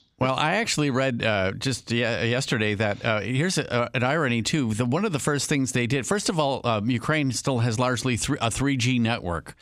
Well, I actually read uh, just yesterday that uh, here's a, a, an irony too. The, one of the first things they did, first of all, uh, Ukraine still has largely th- a 3G network.